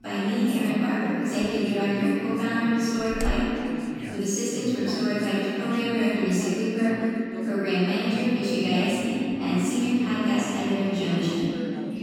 by me, Aaron Barker, Executive Director and Co-Founder of The Story Collider, with assistance from Story StoryClider's program director Nissa Greenberg, program manager Misha Gayeski, and senior podcast editor Jun Chen.